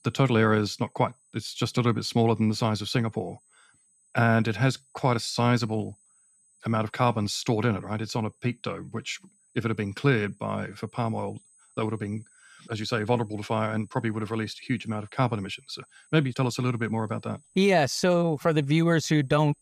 the total area is not quite. It's just a little bit smaller than the size of Singapore, and it has quite a sizable amount of carbon stored in it. Right, it's on a peat dome, which if it had been cleared by for palm oil, that would have been as you say vulnerable to fire and probably would have released a huge amount of carbon emissions so maybe tell us a little bit more about that yeah so for the viewers who don't